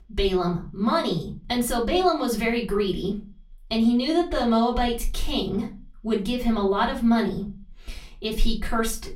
Balaam money. And so Balaam was very greedy, and he knew that the Moabite king would give him a lot of money if he cursed